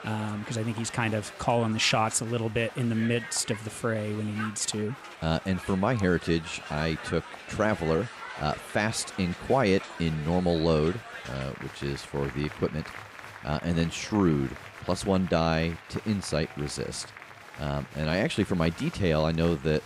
because um, I think he's kind of calling the shots a little bit in the midst of the fray when he needs to. Uh, and for my heritage, I took Traveler, uh, fast and quiet in normal load, uh, which is for the equipment. Uh, and then Shrewd, plus one die to insight resist. Um, and I actually, for my detail, I know that